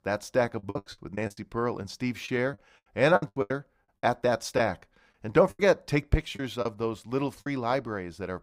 that stack of books with nancy pearl and steve Scher, and on twitter at that stack and don't forget take pictures of those little free libraries that